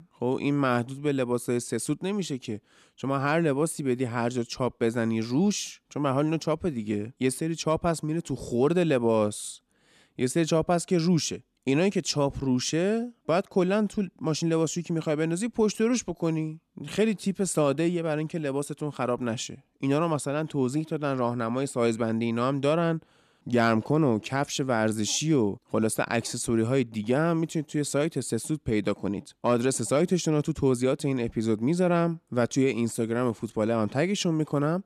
و این محدود به لباس های سسود نمیشه که شما هر لباسی بدی هر جا چاپ بزنی روش چون به حال اینو چاپ دیگه یه سری چاپ هست میره تو خورد لباس یه سری چاپ هست که روشه اینایی که چاپ روشه باید کلا تو ماشین لباسی که میخوای بندازی پشت روش بکنی خیلی تیپ ساده یه برای اینکه لباستون خراب نشه اینا رو مثلا توضیح دادن راهنمای سایز بندی اینا هم دارن گرم کن و کفش ورزشی و خلاصه اکسسوری های دیگه هم میتونید توی سایت سسود پیدا کنید آدرس سایتشون رو تو توضیحات این اپیزود میذارم و توی اینستاگرام فوتبال هم تگشون میکنم